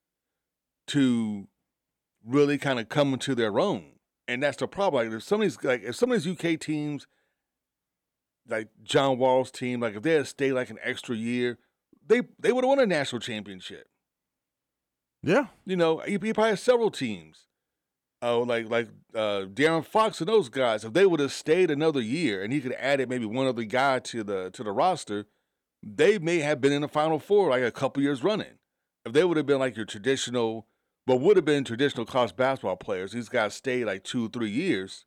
to really kind of come into their own, and that's the problem. Like, if some of these, like if some of these UK teams, like John Wall's team, like if they had stayed like an extra year, they they would have won a national championship yeah you know he, he probably has several teams oh uh, like like uh darren fox and those guys if they would have stayed another year and he could have added maybe one other guy to the to the roster they may have been in the final four like a couple years running if they would have been like your traditional but would have been traditional college basketball players these guys stayed like two three years